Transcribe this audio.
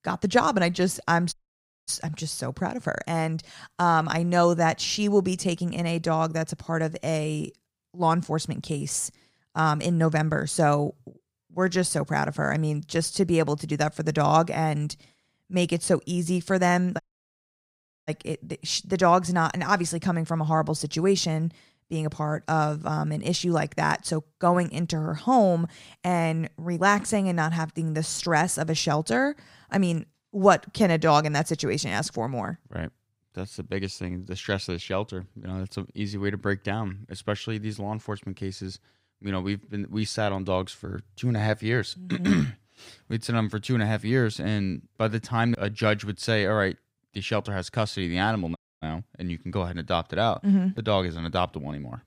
Got the job, and I just I'm I'm just so proud of her, and um, I know that she will be taking in a dog that's a part of a law enforcement case um, in November. So we're just so proud of her. I mean, just to be able to do that for the dog and make it so easy for them, like it, the dog's not and obviously coming from a horrible situation, being a part of um, an issue like that. So going into her home and relaxing and not having the stress of a shelter. I mean. What can a dog in that situation ask for more? Right. That's the biggest thing the stress of the shelter. You know, it's an easy way to break down, especially these law enforcement cases. You know, we've been, we sat on dogs for two and a half years. Mm-hmm. We'd sit on them for two and a half years. And by the time a judge would say, all right, the shelter has custody of the animal now and you can go ahead and adopt it out, mm-hmm. the dog isn't adoptable anymore